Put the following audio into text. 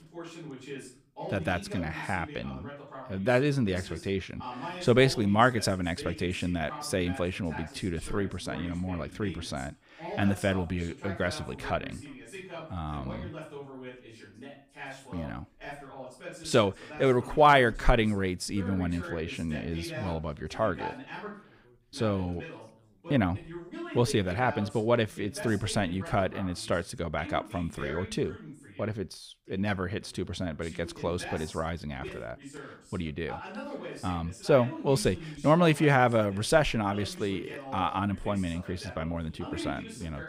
that that's going to happen. That isn't the expectation. So basically, markets have an expectation that say inflation will be two to three percent. You know, more like three percent, and the Fed will be aggressively cutting um you know so it would require cutting rates even when inflation is well above your target so you know we'll see if that happens but what if it's 3% you cut and it starts to go back up from 3 or 2 what if it's it never hits 2% but it gets close but it's rising after that what do you do um, so we'll see. Normally, if you have a recession, obviously uh, unemployment increases by more than two percent. You know,